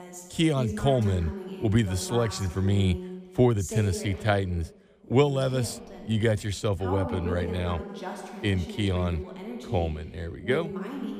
Keon Coleman will be the selection for me for the Tennessee Titans. Will Levis, you got yourself a weapon right now in Keon Coleman. There we go.